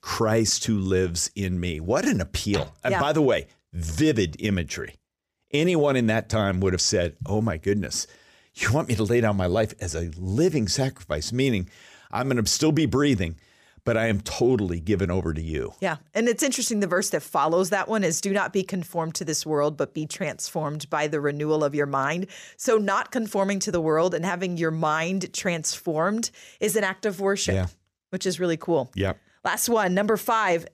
Christ who lives in me. What an appeal! yeah. And by the way, vivid imagery. Anyone in that time would have said, Oh my goodness, you want me to lay down my life as a living sacrifice, meaning I'm going to still be breathing, but I am totally given over to you. Yeah. And it's interesting the verse that follows that one is do not be conformed to this world, but be transformed by the renewal of your mind. So, not conforming to the world and having your mind transformed is an act of worship, yeah. which is really cool. Yeah. Last one, number five,